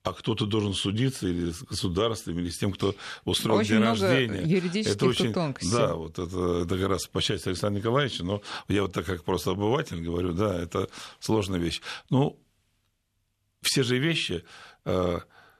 А кто-то должен судиться или с государством, или с тем, кто устроил очень день много рождения. Это очень Да, вот это, это, как раз по части Александра Николаевича. Но я вот так как просто обыватель говорю, да, это сложная вещь. Ну, все же вещи э,